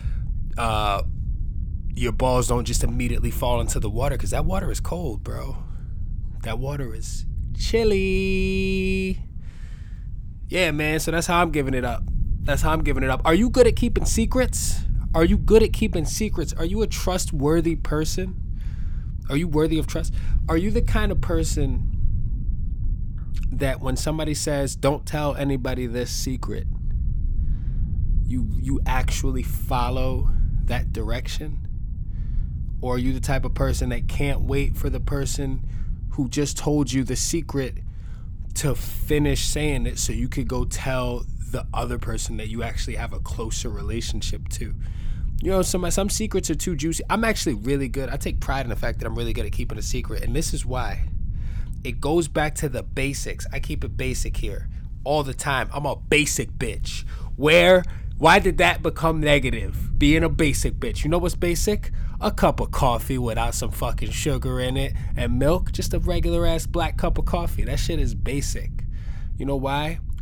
your balls don't just immediately fall into the water because that water is cold, bro. That water is chilly. Yeah, man. So that's how I'm giving it up. That's how I'm giving it up. Are you good at keeping secrets? Are you good at keeping secrets? Are you a trustworthy person? Are you worthy of trust? Are you the kind of person that, when somebody says, "Don't tell anybody this secret," you you actually follow that direction, or are you the type of person that can't wait for the person who just told you the secret to finish saying it so you could go tell? The other person that you actually have a closer relationship to. You know, some, some secrets are too juicy. I'm actually really good. I take pride in the fact that I'm really good at keeping a secret. And this is why it goes back to the basics. I keep it basic here all the time. I'm a basic bitch. Where? Why did that become negative? Being a basic bitch. You know what's basic? A cup of coffee without some fucking sugar in it and milk. Just a regular ass black cup of coffee. That shit is basic. You know why?